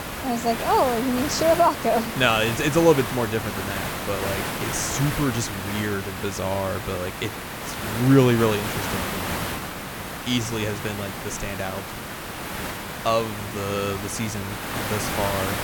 I was like, "Oh, you mean Shirobako. No, it's it's a little bit more different than that, but like it's super just weird and bizarre, but like it's really really interesting and easily has been like the standout of the the season thus far.